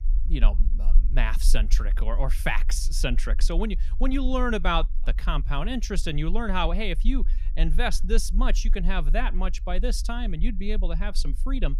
you know, math centric or, or facts centric. So when you when you learn about the compound interest and you learn how, hey, if you invest this much, you can have that much by this time, and you'd be able to have some freedom.